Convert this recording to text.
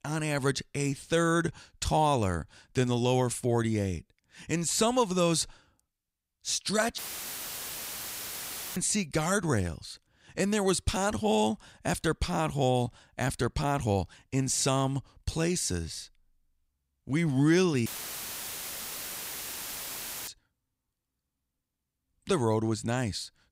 on average a third taller than the lower 48. In some of those stretches, even see guardrails. And there was pothole after pothole after pothole in some. Places we really times the road was nice,